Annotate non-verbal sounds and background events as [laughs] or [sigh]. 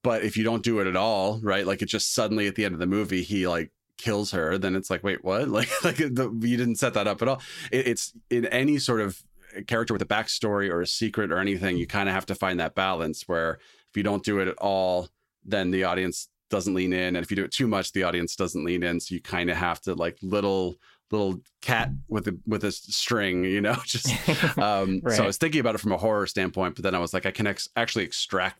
but if you don't do it at all, right? Like it's just suddenly at the end of the movie, he like kills her then it's like wait what like like the, you didn't set that up at all it, it's in any sort of character with a backstory or a secret or anything you kind of have to find that balance where if you don't do it at all then the audience doesn't lean in and if you do it too much the audience doesn't lean in so you kind of have to like little little cat with a with a string you know just um [laughs] right. so i was thinking about it from a horror standpoint but then i was like i can ex- actually extract